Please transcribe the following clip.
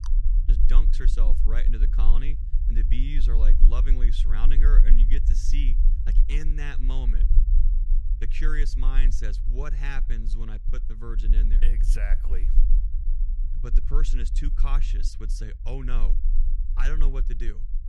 just dunks herself right into the colony and the bees are like lovingly surrounding her and you get to see like in that moment the curious mind says what happens when i put the virgin in there exactly but the person is too cautious would say oh no i don't know what to do